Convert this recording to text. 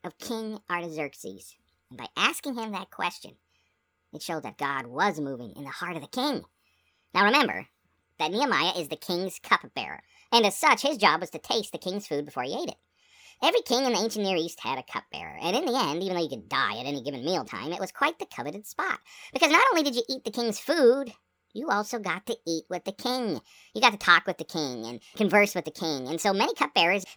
of King Artaxerxes. And by asking him that question, it showed that God was moving in the heart of the king. Now remember that Nehemiah is the king's cupbearer. And as such, his job was to taste the king's food before he ate it. Every king in the ancient Near East had a cupbearer. And in the end, even though you could die at any given mealtime, it was quite the coveted spot. Because not only did you eat the king's food, you also got to eat with the king. You got to talk with the king and converse with the king. And so many cupbearers